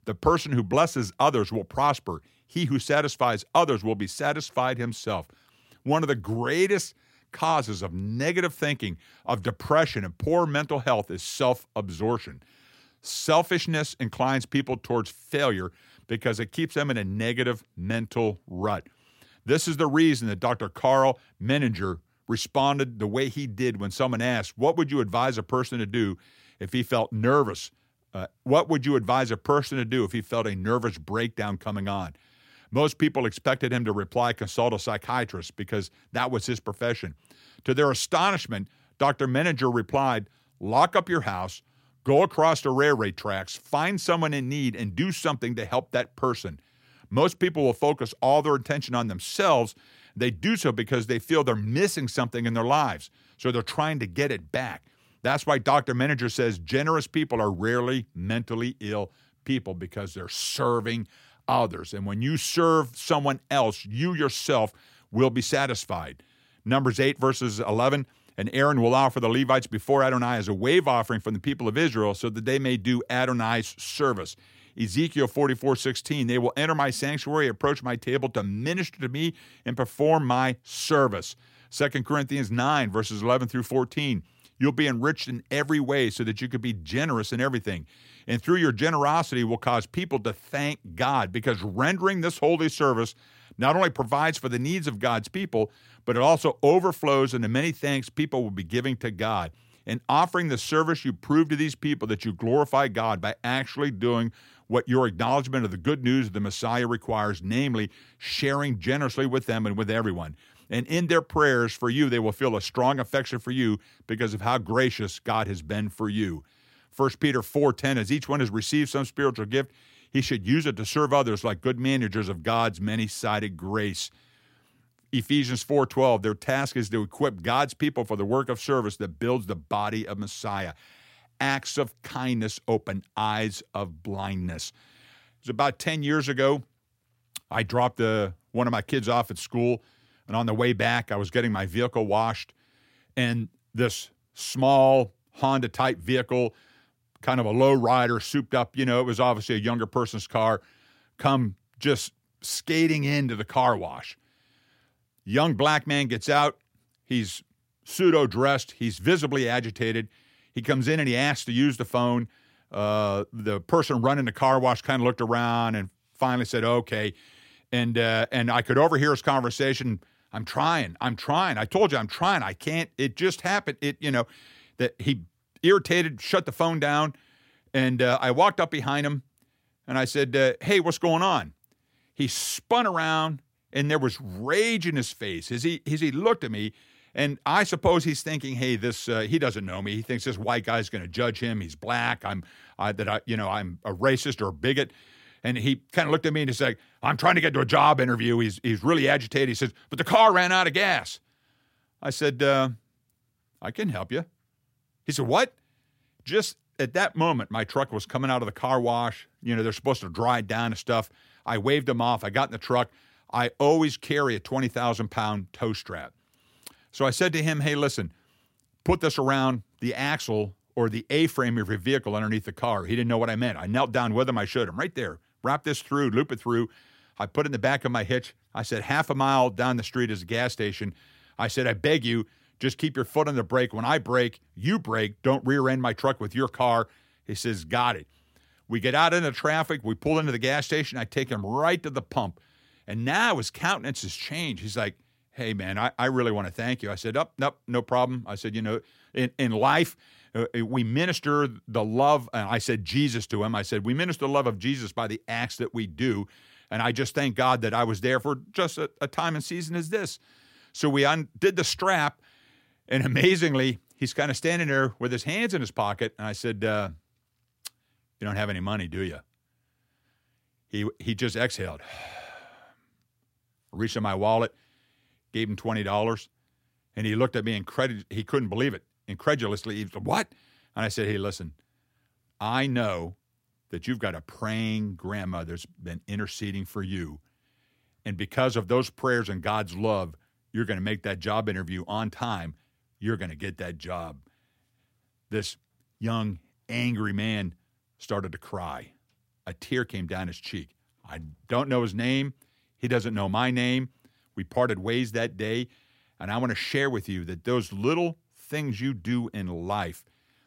The person who blesses others will prosper. He who satisfies others will be satisfied himself. One of the greatest causes of negative thinking, of depression, and poor mental health is self absorption. Selfishness inclines people towards failure. Because it keeps them in a negative mental rut. This is the reason that Dr. Carl Menninger responded the way he did when someone asked, What would you advise a person to do if he felt nervous? Uh, what would you advise a person to do if he felt a nervous breakdown coming on? Most people expected him to reply, Consult a psychiatrist, because that was his profession. To their astonishment, Dr. Menninger replied, Lock up your house. Go across the railroad tracks, find someone in need, and do something to help that person. Most people will focus all their attention on themselves. They do so because they feel they're missing something in their lives. So they're trying to get it back. That's why Dr. Menager says generous people are rarely mentally ill people because they're serving others. And when you serve someone else, you yourself will be satisfied. Numbers 8, verses 11. And Aaron will offer the Levites before Adonai as a wave offering from the people of Israel so that they may do Adonai's service. Ezekiel 44, 16, they will enter my sanctuary, approach my table to minister to me and perform my service. Second Corinthians 9, verses 11 through 14, you'll be enriched in every way so that you could be generous in everything. And through your generosity will cause people to thank God because rendering this holy service not only provides for the needs of God's people, but it also overflows into many thanks people will be giving to God. And offering the service you prove to these people that you glorify God by actually doing what your acknowledgement of the good news of the Messiah requires, namely sharing generously with them and with everyone. And in their prayers for you, they will feel a strong affection for you because of how gracious God has been for you. 1 Peter four ten as each one has received some spiritual gift. He should use it to serve others like good managers of God's many-sided grace. Ephesians 4:12. Their task is to equip God's people for the work of service that builds the body of Messiah. Acts of kindness open, eyes of blindness. It' was about 10 years ago, I dropped the, one of my kids off at school, and on the way back, I was getting my vehicle washed and this small Honda- type vehicle, Kind of a low rider, souped up. You know, it was obviously a younger person's car. Come just skating into the car wash. Young black man gets out. He's pseudo dressed. He's visibly agitated. He comes in and he asks to use the phone. Uh, the person running the car wash kind of looked around and finally said, "Okay." And uh, and I could overhear his conversation. I'm trying. I'm trying. I told you I'm trying. I can't. It just happened. It you know that he. Irritated, shut the phone down, and uh, I walked up behind him, and I said, uh, "Hey, what's going on?" He spun around, and there was rage in his face. As he as he looked at me, and I suppose he's thinking, "Hey, this uh, he doesn't know me. He thinks this white guy's going to judge him. He's black. I'm I, that I you know I'm a racist or a bigot." And he kind of looked at me, and he's like, "I'm trying to get to a job interview." He's he's really agitated. He says, "But the car ran out of gas." I said, uh, "I can help you." He said, what? Just at that moment, my truck was coming out of the car wash. You know, they're supposed to dry down and stuff. I waved them off. I got in the truck. I always carry a 20,000-pound tow strap. So I said to him, hey, listen, put this around the axle or the A-frame of your vehicle underneath the car. He didn't know what I meant. I knelt down with him. I showed him right there. Wrap this through. Loop it through. I put it in the back of my hitch. I said, half a mile down the street is a gas station. I said, I beg you. Just keep your foot on the brake. When I brake, you brake. Don't rear end my truck with your car. He says, Got it. We get out into the traffic. We pull into the gas station. I take him right to the pump. And now his countenance has changed. He's like, Hey, man, I, I really want to thank you. I said, "Up, oh, nope, no problem. I said, You know, in, in life, uh, we minister the love. And I said, Jesus to him. I said, We minister the love of Jesus by the acts that we do. And I just thank God that I was there for just a, a time and season as this. So we un- did the strap. And amazingly, he's kind of standing there with his hands in his pocket, and I said, uh, you don't have any money, do you? He, he just exhaled. Reached in my wallet, gave him $20, and he looked at me, incredi- he couldn't believe it, incredulously, he said, like, what? And I said, hey, listen, I know that you've got a praying grandmother that's been interceding for you, and because of those prayers and God's love, you're going to make that job interview on time you're going to get that job. This young angry man started to cry. A tear came down his cheek. I don't know his name. He doesn't know my name. We parted ways that day, and I want to share with you that those little things you do in life,